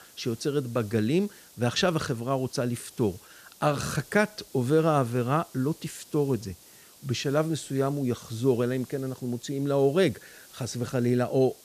שיוצרת בה גלים, ועכשיו החברה רוצה לפתור. הרחקת עובר העבירה לא תפתור את זה. בשלב מסוים הוא יחזור, אלא אם כן אנחנו מוציאים להורג, חס וחלילה, או